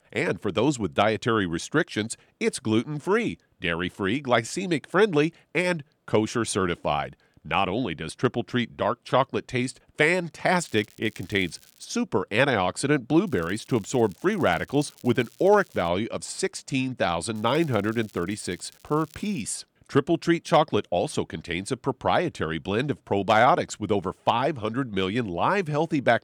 and for those with dietary restrictions, it's gluten free, dairy free, glycemic friendly, and kosher certified. Not only does Triple Treat dark chocolate taste fantastic, it contains super antioxidant blueberries to absorb free radicals with an auric value of 16,936 per piece. Triple Treat chocolate also contains a proprietary blend of probiotics with over 500 million live healthy